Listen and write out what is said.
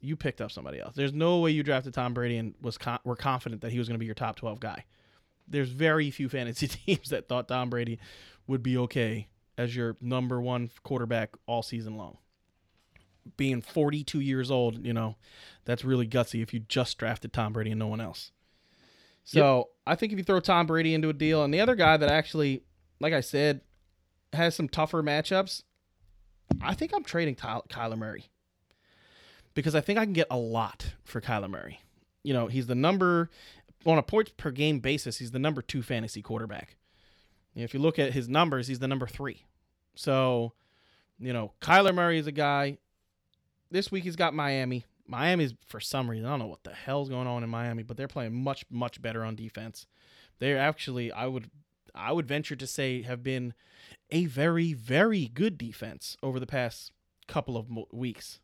You picked up somebody else. There's no way you drafted Tom Brady and was con- were confident that he was going to be your top twelve guy. There's very few fantasy teams that thought Tom Brady would be okay as your number one quarterback all season long. Being forty two years old, you know, that's really gutsy if you just drafted Tom Brady and no one else. So yep. I think if you throw Tom Brady into a deal and the other guy that actually, like I said, has some tougher matchups i think i'm trading kyler murray because i think i can get a lot for kyler murray you know he's the number on a points per game basis he's the number two fantasy quarterback and if you look at his numbers he's the number three so you know kyler murray is a guy this week he's got miami miami is for some reason i don't know what the hell's going on in miami but they're playing much much better on defense they're actually i would I would venture to say have been a very very good defense over the past couple of weeks.